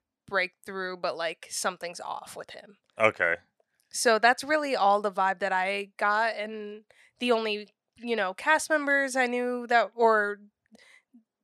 break through but like something's off with him okay. So that's really all the vibe that I got. And the only, you know, cast members I knew that, or